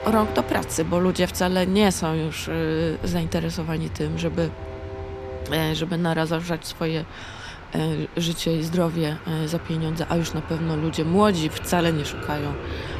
rąk do pracy, bo ludzie wcale nie są już zainteresowani tym, żeby, żeby narazarżać swoje życie i zdrowie za pieniądze, a już na pewno ludzie młodzi wcale nie szukają